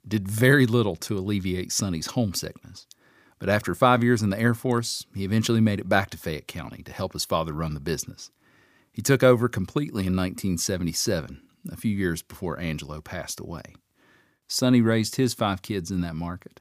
did very little to alleviate Sonny's homesickness. But after five years in the Air Force, he eventually made it back to Fayette County to help his father run the business. He took over completely in 1977, a few years before Angelo passed away. Sonny raised his five kids in that market,